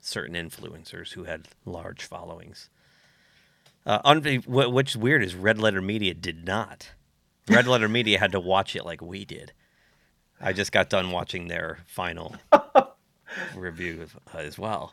certain influencers who had large followings. Uh, which is weird is Red Letter Media did not. Red Letter Media had to watch it like we did. I just got done watching their final review as well.